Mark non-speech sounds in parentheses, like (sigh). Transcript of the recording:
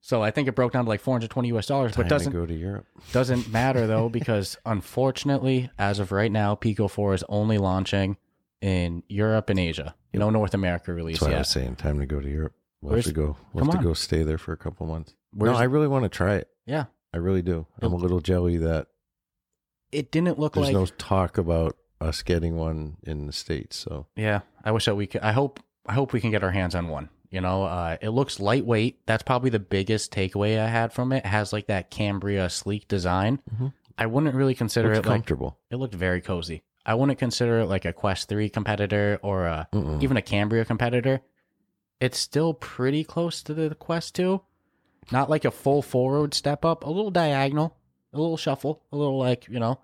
so i think it broke down to like 420 u.s dollars time but doesn't to go to europe (laughs) doesn't matter though because (laughs) unfortunately as of right now pico 4 is only launching in europe and asia you yep. know north america release that's what yet. I was same time to go to europe we we'll to go. We'll have to on. go. Stay there for a couple months. Where's, no, I really want to try it. Yeah, I really do. I'm looked, a little jelly that it didn't look there's like. There's no talk about us getting one in the states. So yeah, I wish that we could. I hope. I hope we can get our hands on one. You know, uh, it looks lightweight. That's probably the biggest takeaway I had from it. it has like that Cambria sleek design. Mm-hmm. I wouldn't really consider it's it comfortable. Like, it looked very cozy. I wouldn't consider it like a Quest three competitor or a, even a Cambria competitor. It's still pretty close to the quest two. Not like a full forward step up, a little diagonal, a little shuffle, a little like, you know,